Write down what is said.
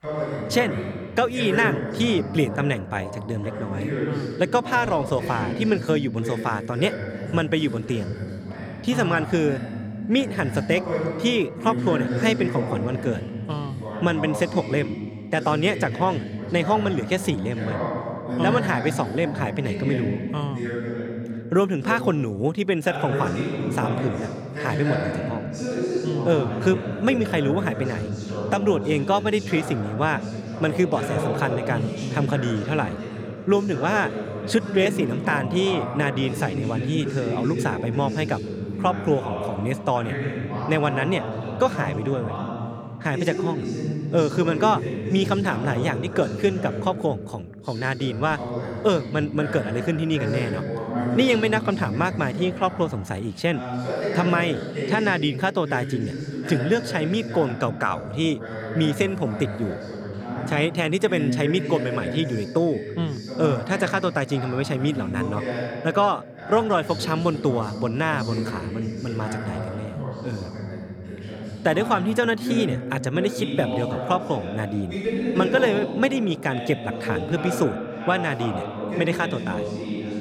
ช่นเก้าอ <Gloria1> ี้นั่งที่เปลี่ยนตำแหน่งไปจากเดิมเล็กน้อยแล้วก็ผ้ารองโซฟาที่มันเคยอยู่บนโซฟาตอนเนี้ยมันไปอยู่บนเตียงที่สำคัญคือมีดหั่นสเต็กที่ครอบครัวเนี่ยให้เป็นของขวัญวันเกิดอมันเป็นเซตหกเล่มแต่ตอนเนี้จากห้องในห้องมันเหลือแค่สี่เล่มเลยแล้วมันหายไปสองเล่มหายไปไหนก็ไม่รู้อรวมถึงผ้าคนหนูที่เป็นเซตของขวัญสามผืนน่ะหายไปหมดเลยจากห้องเออคือไม่มีใครรู้ว่าหายไปไหนตำรวจเองก็ไม่ได้ทรีสิ่งนี้ว่ามันคือเบอาะแสสาคัญในการทําคดีเท่าไหร่รวมถึงว่าชุดเดรสสีน้ําตาลที่นาดีนใส่ในวันที่เธอเอาลูกสาวไปมอบให้กับครอบครัวของของเนสตอร์เนี่ยในวันนั้นเนี่ยก็หายไปด้วยหายไปจากห้องเออคือมันก็มีคําถามหลายอย่างที่เกิดขึ้นกับครอบครัวของของ,ของนาดีนว่าเออมันมันเกิดอะไรขึ้นที่นี่กันแน่เนาะนี่ยังไม่นับคําถามมากมายที่ครอบครัวสงสัยอีกเช่นทําไมถ้านาดีนฆ่าตัวตายจริงเนี่ยถึงเลือกใช้มีดโกนเก่าๆที่มีเส้นผมติดอยู่ช้แทนที่จะเป็นใช้มีดกดใหม่ๆที่อยู่ในตู้เออถ้าจะฆ่าตัวตายจริงทำไมไม่ใช้มีดเหล่านั้นเนาะแล้วก็ร่องรอยฟกช้ำบนตัวบนหน้าบนขามันมันมาจากไหนกันแน่เออแต่ด้วยความที่เจ้าหน้าที่เนี่ยอาจจะไม่ได้คิดแบบเดียวกับครอบครองนาดีนมันก็เลยไม่ได้มีการเก็บหลักฐานเพื่อพิสูจน์ว่านาดีนเนี่ยไม่ได้ฆ่าตัวตาย